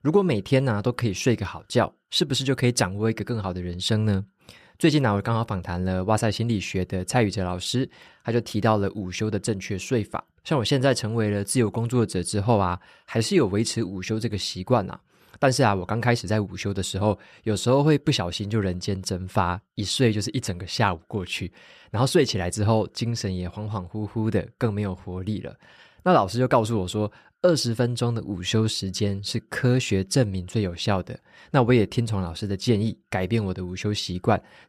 如果每天呢、啊、都可以睡个好觉，是不是就可以掌握一个更好的人生呢？最近呢、啊，我刚好访谈了哇塞心理学的蔡宇哲老师，他就提到了午休的正确睡法。像我现在成为了自由工作者之后啊，还是有维持午休这个习惯呐、啊。但是啊，我刚开始在午休的时候，有时候会不小心就人间蒸发，一睡就是一整个下午过去，然后睡起来之后，精神也恍恍惚惚,惚的，更没有活力了。那老师就告诉我说，二十分钟的午休时间是科学证明最有效的。那我也听从老师的建议，改变我的午休习惯